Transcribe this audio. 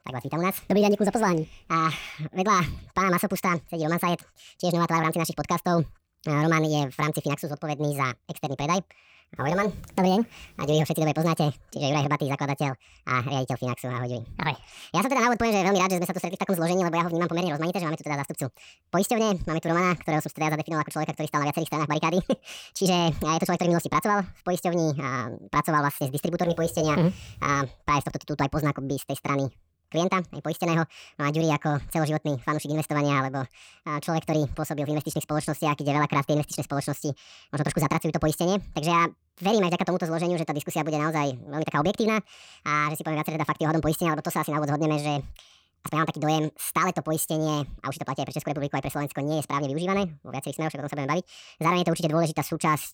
Tak vás vítam u nás. Dobrý deň, ďakujem za pozvání. A vedľa pána Masopusta sedí Roman Sajet, tiež nová tvára v rámci našich podcastov. Roman je v rámci Finaxu zodpovedný za externý predaj. Ahoj Roman. Dobrý deň. A Ďuri ho všetci dobre poznáte. Čiže Juraj Hrbatý, zakladateľ a riaditeľ Finaxu. Ahoj Ďuri. Ahoj. Ja som teda na úvod poviem, že je veľmi rád, že sme sa tu stretli v takom zložení, lebo ja ho vnímam pomerne rozmanité, že máme tu teda zástupcu poisťovne. Máme tu Romana, ktorého som si teda ja zadefinoval ako človeka, ktorý stal na viacerých stranách barikády. Čiže je to človek, ktorý v minulosti pracoval v poisťovni a pracoval vlastne s distribútormi poistenia. Mhm. A práve z tohto titulu aj poznáko by z tej strany klienta, aj poisteného. No a Ďury ako celoživotný fanúšik investovania, alebo človek, ktorý pôsobil v investičných spoločnostiach, kde veľakrát tie investičné spoločnosti možno trošku zatracujú to poistenie. Takže ja verím aj vďaka tomuto zloženiu, že tá diskusia bude naozaj veľmi taká objektívna a že si povieme viaceré teda fakty o hľadom poistenia, lebo to sa asi na úvod zhodneme, že aspoň ja mám taký dojem, stále to poistenie a už si to platí aj pre Českú republiku, aj pre Slovensko, nie je správne využívané vo viacerých smeroch, však o tom sa budeme baviť. Zároveň je to určite dôležitá